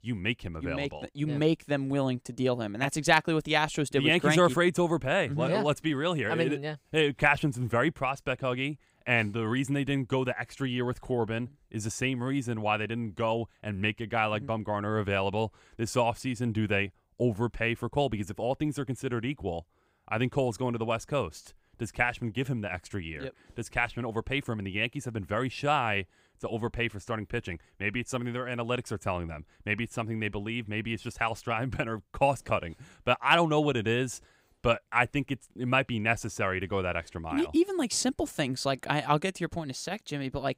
you make him available. You make, the, you yeah. make them willing to deal him, and that's exactly what the Astros did. The Yankees are afraid to overpay. Mm-hmm. Let, yeah. Let's be real here. I it, mean, been yeah. hey, very prospect huggy, and the reason they didn't go the extra year with Corbin is the same reason why they didn't go and make a guy like mm-hmm. Bumgarner available this offseason, do they? Overpay for Cole because if all things are considered equal, I think Cole is going to the West Coast. Does Cashman give him the extra year? Yep. Does Cashman overpay for him? And the Yankees have been very shy to overpay for starting pitching. Maybe it's something their analytics are telling them. Maybe it's something they believe. Maybe it's just Hal Strine better cost cutting. But I don't know what it is. But I think it it might be necessary to go that extra mile. I mean, even like simple things like I, I'll get to your point in a sec, Jimmy. But